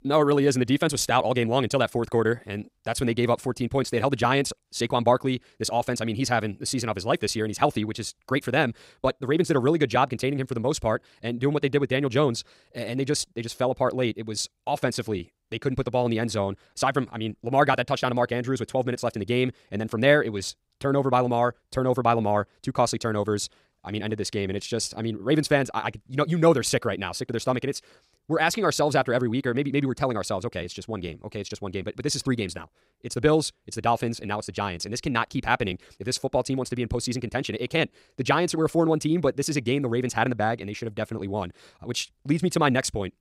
No, it really is. And the defense was stout all game long until that fourth quarter, and that's when they gave up 14 points. They had held the Giants, Saquon Barkley, this offense. I mean, he's having the season of his life this year, and he's healthy, which is great for them but the ravens did a really good job containing him for the most part and doing what they did with daniel jones and they just they just fell apart late it was offensively they couldn't put the ball in the end zone aside from i mean lamar got that touchdown to mark andrews with 12 minutes left in the game and then from there it was turnover by lamar turnover by lamar two costly turnovers i mean ended this game and it's just i mean ravens fans i, I could you know you know they're sick right now sick to their stomach and it's we're asking ourselves after every week, or maybe, maybe we're telling ourselves, okay, it's just one game, okay, it's just one game, but, but this is three games now. It's the Bills, it's the Dolphins, and now it's the Giants, and this cannot keep happening if this football team wants to be in postseason contention. It, it can't. The Giants were a four and one team, but this is a game the Ravens had in the bag, and they should have definitely won, uh, which leads me to my next point.